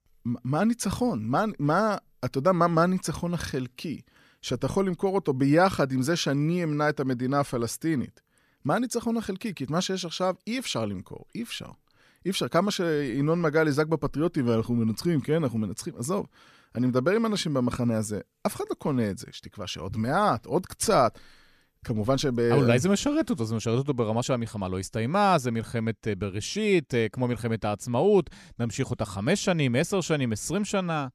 מה, מה הניצחון? מה, מה אתה יודע, מה, מה הניצחון החלקי? שאתה יכול למכור אותו ביחד עם זה שאני אמנע את המדינה הפלסטינית. מה הניצחון החלקי? כי את מה שיש עכשיו אי אפשר למכור, אי אפשר. אי אפשר. כמה שינון מגל יזעק בפטריוטים ואנחנו מנצחים, כן, אנחנו מנצחים. עזוב, אני מדבר עם אנשים במחנה הזה, אף אחד לא קונה את זה. יש תקווה שעוד מעט, עוד קצת. כמובן שב... אבל אולי זה משרת אותו, זה משרת אותו ברמה שהמלחמה לא הסתיימה, זה מלחמת בראשית, כמו מלחמת העצמאות, נמשיך אותה חמש שנים, עשר שנים, עשרים שנה.